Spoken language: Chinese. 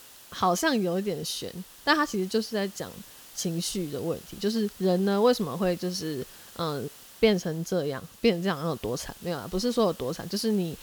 好像有一点悬，但他其实就是在讲情绪的问题，就是人呢为什么会就是嗯、呃、变成这样，变成这样然後有多惨？没有啊，不是说有多惨，就是你。